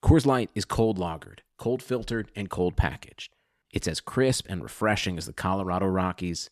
Coors Light is cold lagered, cold filtered, and cold packaged. It's as crisp and refreshing as the Colorado Rockies.